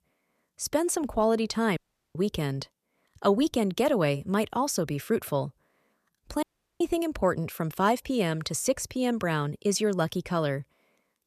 Spend some quality time the weekend. A weekend getaway might also be fruitful. Plan anything important from 5 p.m. to 6 p.m. Brown is your lucky color.